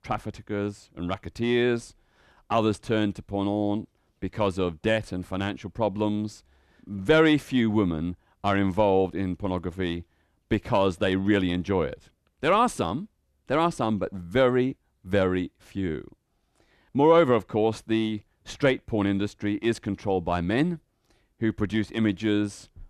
traffickers, and racketeers. Others turn to porn on. Because of debt and financial problems, very few women are involved in pornography because they really enjoy it. There are some, there are some, but very, very few. Moreover, of course, the straight porn industry is controlled by men who produce images,